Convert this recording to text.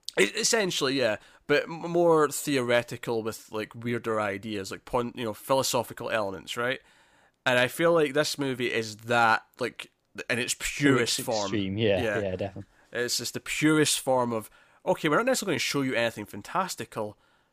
essentially, yeah, but more theoretical with like weirder ideas, like point you know philosophical elements, right? And I feel like this movie is that like and it's purest Extreme. form yeah, yeah yeah definitely it's just the purest form of okay we're not necessarily going to show you anything fantastical